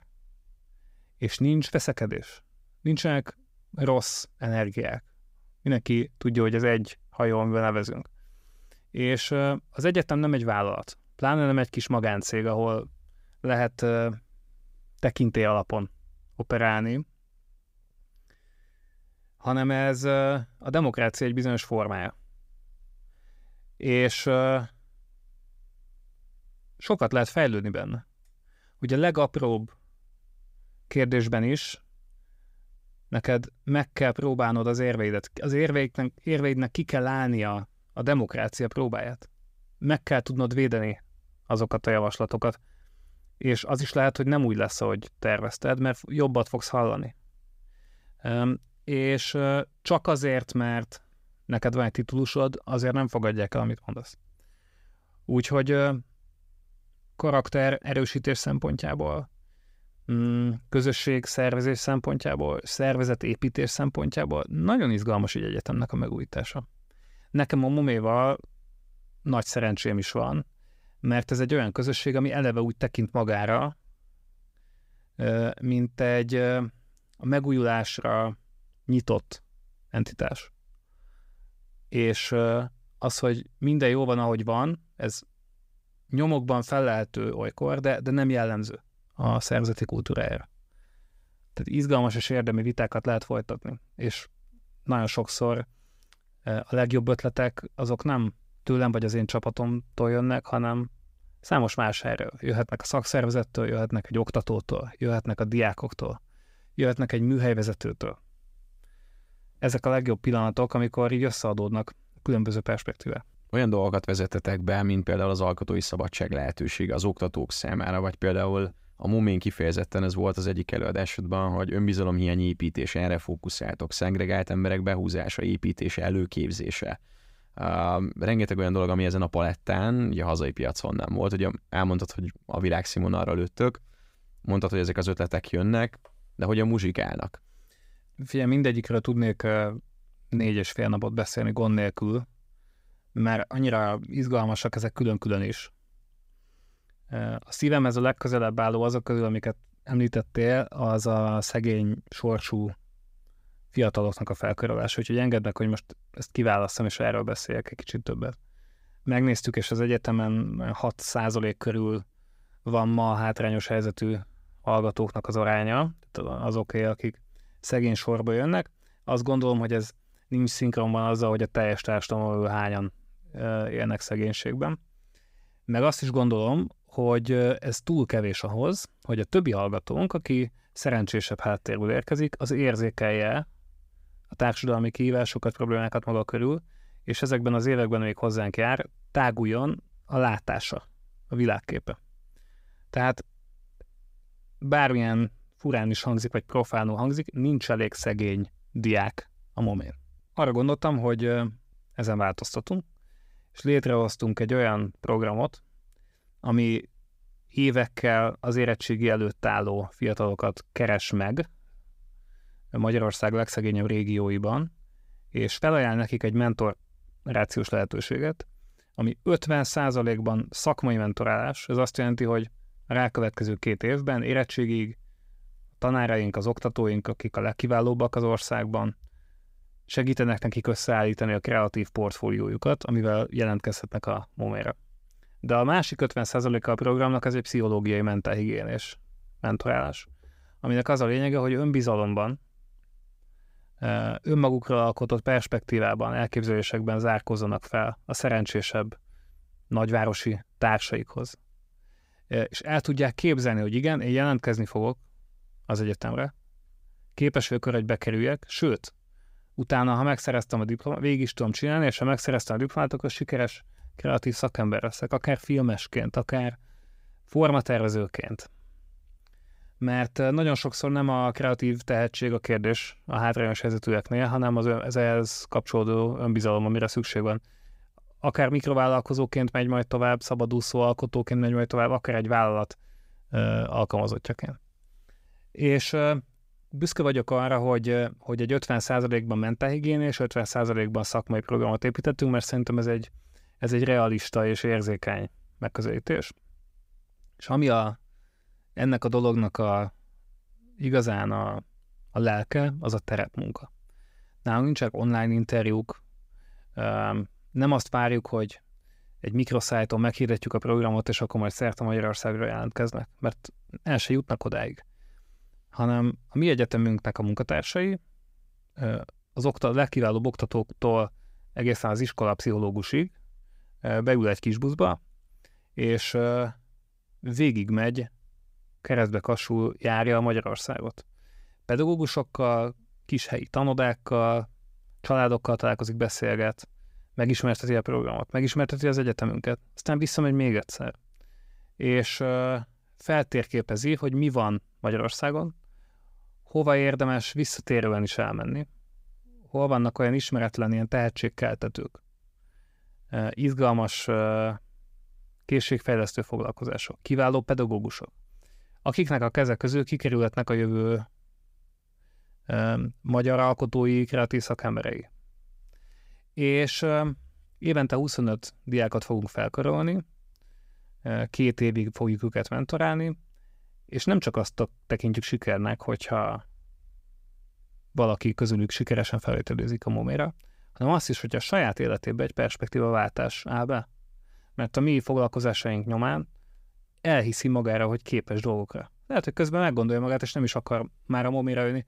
és nincs veszekedés. Nincsenek rossz energiák. Mindenki tudja, hogy ez egy hajó, amiben nevezünk. És az egyetem nem egy vállalat, pláne nem egy kis magáncég, ahol lehet tekintély alapon operálni, hanem ez a demokrácia egy bizonyos formája. És sokat lehet fejlődni benne. Ugye a legapróbb kérdésben is neked meg kell próbálnod az érveidet. Az érveidnek, ki kell állnia a demokrácia próbáját. Meg kell tudnod védeni azokat a javaslatokat. És az is lehet, hogy nem úgy lesz, ahogy tervezted, mert jobbat fogsz hallani és csak azért, mert neked van egy titulusod, azért nem fogadják el, amit mondasz. Úgyhogy karakter erősítés szempontjából, közösség szervezés szempontjából, szervezet építés szempontjából, nagyon izgalmas egy egyetemnek a megújítása. Nekem a Moméval nagy szerencsém is van, mert ez egy olyan közösség, ami eleve úgy tekint magára, mint egy a megújulásra nyitott entitás. És az, hogy minden jó van, ahogy van, ez nyomokban felelhető olykor, de, de nem jellemző a szerzeti kultúrájára. Tehát izgalmas és érdemi vitákat lehet folytatni, és nagyon sokszor a legjobb ötletek azok nem tőlem vagy az én csapatomtól jönnek, hanem számos más helyről. Jöhetnek a szakszervezettől, jöhetnek egy oktatótól, jöhetnek a diákoktól, jöhetnek egy műhelyvezetőtől ezek a legjobb pillanatok, amikor így összeadódnak különböző perspektíve. Olyan dolgokat vezetetek be, mint például az alkotói szabadság lehetőség az oktatók számára, vagy például a Mumén kifejezetten ez volt az egyik előadásodban, hogy önbizalomhiány építése, építés, erre fókuszáltok, szengregált emberek behúzása, építése, előképzése. Uh, rengeteg olyan dolog, ami ezen a palettán, ugye a hazai piacon nem volt, hogy elmondtad, hogy a világszínvonalra lőttök, mondtad, hogy ezek az ötletek jönnek, de hogy a muzsikálnak figyelj, mindegyikről tudnék négy és fél napot beszélni gond nélkül, mert annyira izgalmasak ezek külön-külön is. A szívem ez a legközelebb álló azok közül, amiket említettél, az a szegény sorsú fiataloknak a felkörölása, úgyhogy engednek, hogy most ezt kiválasztom, és erről beszéljek egy kicsit többet. Megnéztük, és az egyetemen 6 körül van ma hátrányos helyzetű hallgatóknak az aránya, azoké, akik szegény sorba jönnek. Azt gondolom, hogy ez nincs szinkronban azzal, hogy a teljes társadalomban hányan élnek szegénységben. Meg azt is gondolom, hogy ez túl kevés ahhoz, hogy a többi hallgatónk, aki szerencsésebb háttérből érkezik, az érzékelje a társadalmi kihívásokat, problémákat maga körül, és ezekben az években még hozzánk jár, táguljon a látása, a világképe. Tehát bármilyen furán is hangzik, vagy profánul hangzik, nincs elég szegény diák a momén. Arra gondoltam, hogy ezen változtatunk, és létrehoztunk egy olyan programot, ami évekkel az érettségi előtt álló fiatalokat keres meg Magyarország legszegényebb régióiban, és felajánl nekik egy mentorációs lehetőséget, ami 50 ban szakmai mentorálás, ez azt jelenti, hogy a rákövetkező két évben érettségig tanáraink, az oktatóink, akik a legkiválóbbak az országban, segítenek nekik összeállítani a kreatív portfóliójukat, amivel jelentkezhetnek a moméra. De a másik 50%-a a programnak, ez egy pszichológiai és mentorálás, aminek az a lényege, hogy önbizalomban, önmagukra alkotott perspektívában, elképzelésekben zárkozzanak fel a szerencsésebb nagyvárosi társaikhoz. És el tudják képzelni, hogy igen, én jelentkezni fogok, az egyetemre, képes egy hogy bekerüljek, sőt, utána, ha megszereztem a diplomát, végig is tudom csinálni, és ha megszereztem a diplomát, akkor sikeres kreatív szakember leszek, akár filmesként, akár formatervezőként. Mert nagyon sokszor nem a kreatív tehetség a kérdés a hátrányos helyzetűeknél, hanem az ö- ehhez kapcsolódó önbizalom, amire szükség van. Akár mikrovállalkozóként megy majd tovább, szabadúszó alkotóként megy majd tovább, akár egy vállalat euh, alkalmazottjaként. És büszke vagyok arra, hogy, hogy egy 50%-ban mentehigién és 50%-ban szakmai programot építettünk, mert szerintem ez egy, ez egy realista és érzékeny megközelítés. És ami a, ennek a dolognak a, igazán a, a, lelke, az a terepmunka. Nálunk nincsenek online interjúk, nem azt várjuk, hogy egy mikroszájtól meghirdetjük a programot, és akkor majd szert a Magyarországra jelentkeznek, mert el se jutnak odáig hanem a mi egyetemünknek a munkatársai, az a legkiválóbb oktatóktól egészen az iskola pszichológusig beül egy kis buszba, és végig megy, keresztbe kasul, járja a Magyarországot. Pedagógusokkal, kis helyi tanodákkal, családokkal találkozik, beszélget, megismerteti a programot, megismerteti az egyetemünket, aztán visszamegy még egyszer. És feltérképezi, hogy mi van Magyarországon, Hova érdemes visszatérően is elmenni, hol vannak olyan ismeretlen ilyen tehetségkeltetők, izgalmas készségfejlesztő foglalkozások, kiváló pedagógusok, akiknek a kezek közül kikerülhetnek a jövő magyar alkotói kreatív szakemberei. És évente 25 diákat fogunk felkarolni, két évig fogjuk őket mentorálni. És nem csak azt tekintjük sikernek, hogyha valaki közülük sikeresen felvételőzik a moméra, hanem azt is, hogy a saját életében egy perspektíva váltás áll be. Mert a mi foglalkozásaink nyomán elhiszi magára, hogy képes dolgokra. Lehet, hogy közben meggondolja magát, és nem is akar már a moméra jönni,